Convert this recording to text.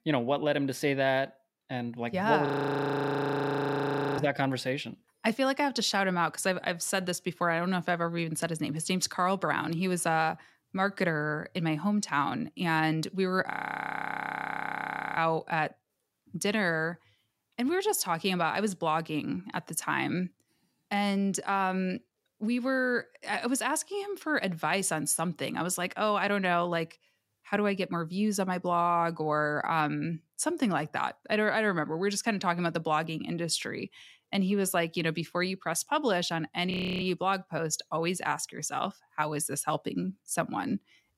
you know, what led him to say that and like yeah. what was that conversation? i feel like i have to shout him out because I've, I've said this before i don't know if i've ever even said his name his name's carl brown he was a marketer in my hometown and we were out at dinner and we were just talking about i was blogging at the time and um, we were i was asking him for advice on something i was like oh i don't know like how do i get more views on my blog or um, something like that i don't, I don't remember we we're just kind of talking about the blogging industry and he was like, you know, before you press publish on any blog post, always ask yourself, how is this helping someone?